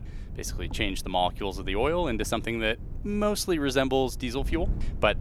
basically change the molecules of the oil into something that mostly resembles diesel fuel, but